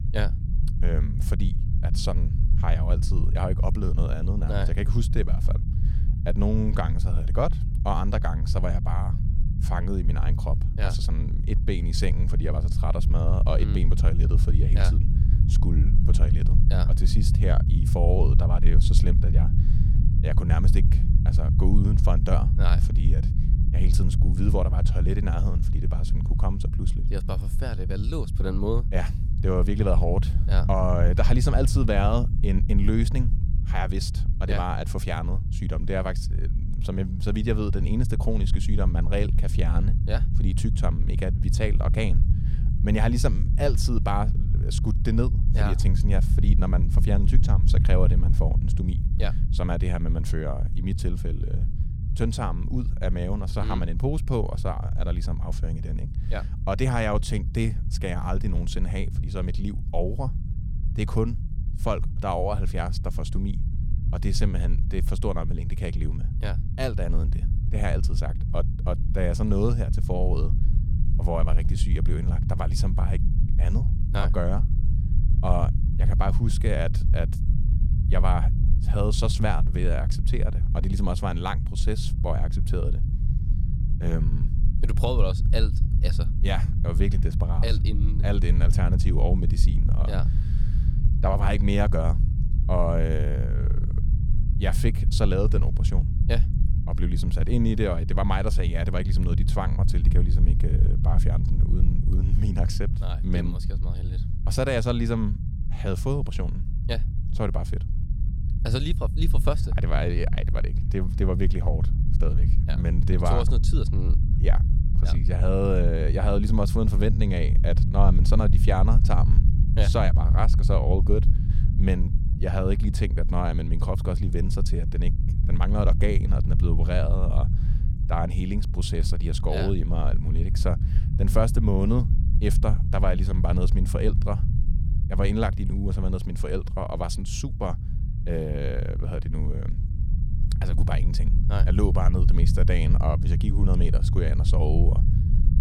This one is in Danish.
Ja. Øhm, fordi at sådan har jeg jo altid, jeg har jo ikke oplevet noget andet nærmest, Nej. jeg kan ikke huske det i hvert fald, at nogle gange så havde jeg det godt, og andre gange så var jeg bare fanget i min egen krop. Ja. Altså sådan et ben i sengen, fordi jeg var så træt og smadret, og mm. et ben på toilettet, fordi jeg hele tiden ja skulle på toilettet. Ja. Og til sidst her i foråret, der var det jo så slemt, at jeg, jeg kunne nærmest ikke altså, gå uden for en dør, Nej. fordi at jeg hele tiden skulle vide, hvor der var et toilet i nærheden, fordi det bare sådan kunne komme så pludseligt. Det er også bare forfærdeligt at være låst på den måde. Ja, det har virkelig været hårdt. Ja. Og der har ligesom altid været en, en løsning, har jeg vidst, og det ja. var at få fjernet sygdommen. Det er faktisk, som jeg så vidt jeg ved, den eneste kroniske sygdom, man reelt kan fjerne, ja. fordi tygtommen ikke er et vitalt organ. Men jeg har ligesom altid bare skudt det ned, fordi ja. jeg sådan, ja, fordi når man får fjernet en tyktarm, så kræver det, at man får en stomi, ja. som er det her med, at man fører i mit tilfælde tyndtarmen ud af maven, og så mm. har man en pose på, og så er der ligesom afføring i den, ikke? Ja. Og det har jeg jo tænkt, det skal jeg aldrig nogensinde have, fordi så er mit liv over. Det er kun folk, der er over 70, der får stomi, og det er simpelthen, det forstår nok, det kan jeg ikke leve med. Ja. Alt andet end det. Det har jeg altid sagt. Og, og da jeg så nåede her til foråret, og hvor jeg var rigtig syg og blev indlagt, der var ligesom bare ikke andet Nej. at gøre. Og jeg kan bare huske, at, at jeg var, havde så svært ved at acceptere det. Og det ligesom også var en lang proces, hvor jeg accepterede det. Men øhm, ja, du prøvede vel også alt? Altså, ja, jeg var virkelig desperat. Alt inden? Alt inden alternativ og medicin. Og ja. Der var bare ikke mere at gøre. Og øh, jeg fik så lavet den operation. Ja og blev ligesom sat ind i det, og det var mig, der sagde ja, det var ikke ligesom noget, de tvang mig til, de kan jo ligesom ikke bare fjerne den uden, uden min accept. Nej, det Men... er måske også meget heldigt. Og så da jeg så ligesom havde fået operationen, ja. så var det bare fedt. Altså lige fra, lige fra første? Nej, det, det, var det ikke. Det, det var virkelig hårdt stadigvæk. Ja. Men det var... Det tog var... også noget tid og sådan... Ja, præcis. Ja. Jeg, havde, jeg havde ligesom også fået en forventning af, at Nå, amen, så når de fjerner tarmen, dem ja. så er jeg bare rask, og så er all good. Men jeg havde ikke lige tænkt, at nej, men min krop skal også lige vende sig til, at den, den mangler et organ, og den er blevet opereret, og der er en helingsproces, og de har skåret ja. i mig og alt muligt. Ikke? Så den første måned efter, der var jeg ligesom bare nede hos mine forældre. Jeg var indlagt i en uge, og så var jeg nede hos mine forældre, og var sådan super, øh, hvad hedder det nu, altså jeg kunne bare ingenting. Nej. Jeg lå bare ned det meste af dagen, og hvis jeg gik 100 meter, så skulle jeg ind og sove, og